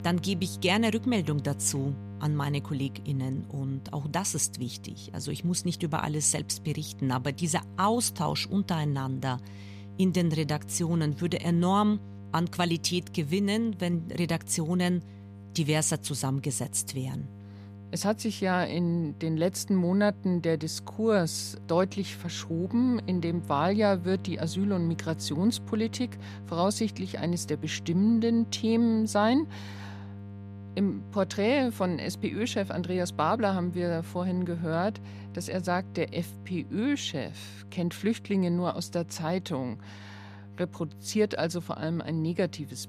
dann gebe ich gerne Rückmeldung dazu an meine KollegInnen. Und auch das ist wichtig. Also ich muss nicht über alles selbst berichten. Aber dieser Austausch untereinander in den Redaktionen würde enorm an Qualität gewinnen, wenn Redaktionen diverser zusammengesetzt wären. Es hat sich ja in den letzten Monaten der Diskurs deutlich verschoben. In dem Wahljahr wird die Asyl- und Migrationspolitik voraussichtlich eines der bestimmenden Themen sein. Im Porträt von SPÖ-Chef Andreas Babler haben wir vorhin gehört, dass er sagt, der FPÖ-Chef kennt Flüchtlinge nur aus der Zeitung, reproduziert also vor allem ein negatives